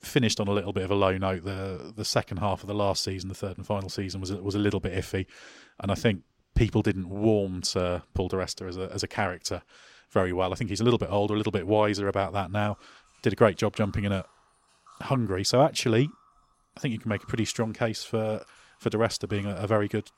finished on a little bit of a low note. The second half of the last season, the third and final season, was was a little bit iffy. And I think people didn't warm to Paul De Resta as a as a character very well. I think he's a little bit older, a little bit wiser about that now. Did a great job jumping in at Hungary. So actually, I think you can make a pretty strong case for for Resta being a very good